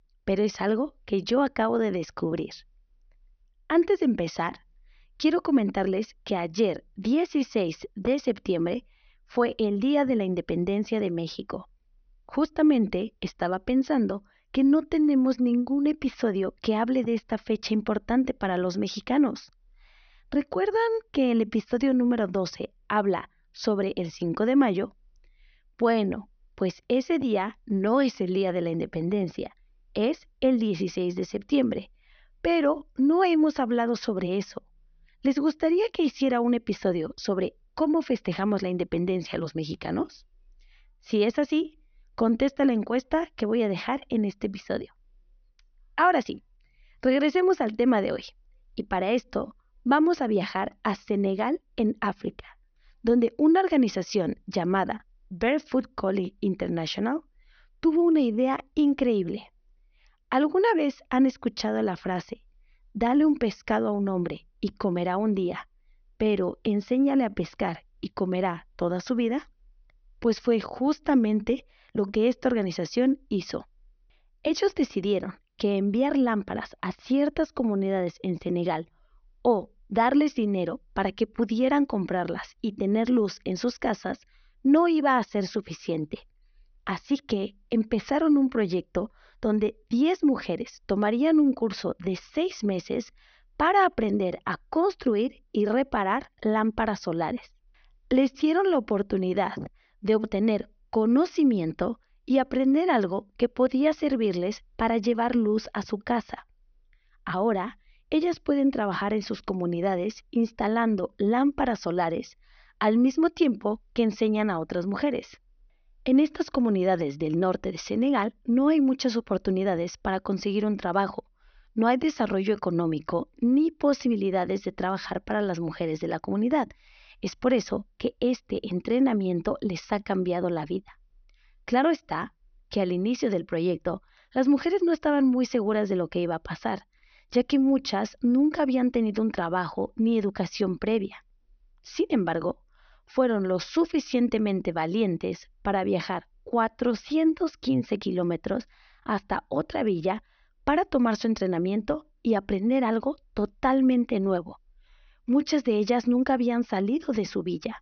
pero es algo que yo acabo de descubrir. Antes de empezar, quiero comentarles que ayer 16 de septiembre fue el Día de la Independencia de México. Justamente estaba pensando que no tenemos ningún episodio que hable de esta fecha importante para los mexicanos. ¿Recuerdan que el episodio número 12 habla sobre el 5 de mayo? Bueno, pues ese día no es el día de la independencia, es el 16 de septiembre, pero no hemos hablado sobre eso. ¿Les gustaría que hiciera un episodio sobre cómo festejamos la independencia a los mexicanos? Si es así, Contesta la encuesta que voy a dejar en este episodio. Ahora sí, regresemos al tema de hoy. Y para esto, vamos a viajar a Senegal, en África, donde una organización llamada Barefoot Collie International tuvo una idea increíble. ¿Alguna vez han escuchado la frase: Dale un pescado a un hombre y comerá un día, pero enséñale a pescar y comerá toda su vida? pues fue justamente lo que esta organización hizo. Ellos decidieron que enviar lámparas a ciertas comunidades en Senegal o darles dinero para que pudieran comprarlas y tener luz en sus casas no iba a ser suficiente. Así que empezaron un proyecto donde 10 mujeres tomarían un curso de seis meses para aprender a construir y reparar lámparas solares. Les dieron la oportunidad de obtener conocimiento y aprender algo que podía servirles para llevar luz a su casa. Ahora, ellas pueden trabajar en sus comunidades instalando lámparas solares al mismo tiempo que enseñan a otras mujeres. En estas comunidades del norte de Senegal no hay muchas oportunidades para conseguir un trabajo. No hay desarrollo económico ni posibilidades de trabajar para las mujeres de la comunidad. Es por eso que este entrenamiento les ha cambiado la vida. Claro está que al inicio del proyecto las mujeres no estaban muy seguras de lo que iba a pasar, ya que muchas nunca habían tenido un trabajo ni educación previa. Sin embargo, fueron lo suficientemente valientes para viajar 415 kilómetros hasta otra villa para tomar su entrenamiento y aprender algo totalmente nuevo. Muchas de ellas nunca habían salido de su villa,